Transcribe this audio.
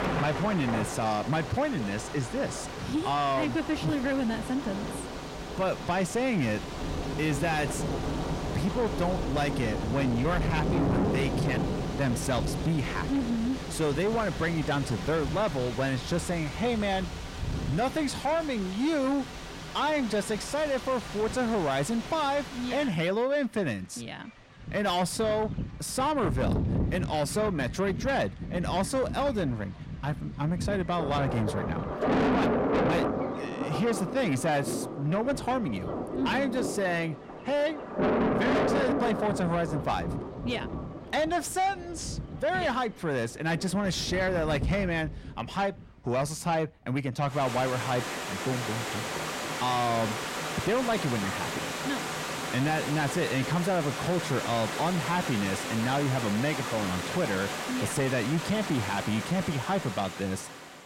my point in this, uh, my point in this is this: um, I've officially ruined that sentence. But by saying it, is that people don't like it when you're happy when they can't themselves be happy, Mm -hmm. so they want to bring you down to their level when it's just saying, "Hey, man." Nothing's harming you. I'm just excited for Forza Horizon 5 yeah. and Halo Infinite. Yeah. And also Somerville and also Metroid Dread and also Elden Ring. I've, I'm excited about a lot of games right now. But my here's the thing is that no one's harming you. I am mm-hmm. just saying, hey, very excited to play Forza Horizon 5. Yeah. End of sentence. Very yeah. hyped for this. And I just want to share that, like, hey, man, I'm hyped. Who else is hype? And we can talk about why we're hype and boom, boom, boom. Um, but they don't like it when you're happy. No. And that, and that's it. And it comes out of a culture of unhappiness. And now you have a megaphone on Twitter yeah. to say that you can't be happy. You can't be hype about this.